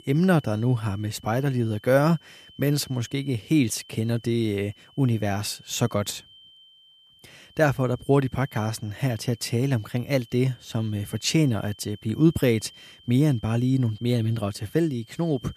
emner, der nu har med spiderlivet at gøre, men som måske ikke helt kender det øh, univers så godt. Derfor der bruger de podcasten her til at tale omkring alt det, som fortjener at blive udbredt mere end bare lige nogle mere eller mindre tilfældige knop